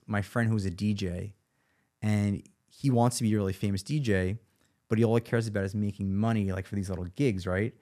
my friend who's a dj and he wants to be a really famous dj but he all he cares about is making money like for these little gigs right